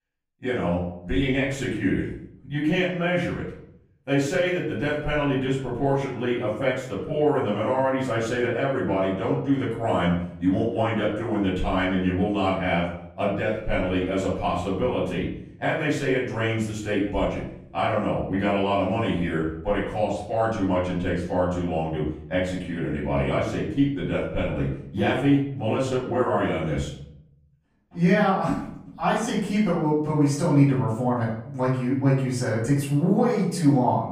you know, being executed. You can't measure it. They say that the death penalty disproportionately affects the poor and the minorities. I say to everybody, don't do the crime. You won't wind up doing the time and you will not have a death penalty as a possibility. And they say it drains the state budget. I don't know. We got a lot of money here, but it costs far too much and takes far too long to execute anybody. I say keep the death penalty. Yaffe, Melissa, where are you on this? Yeah, I say keep it, but we still need to reform it. Like you, like you said, it takes way too long,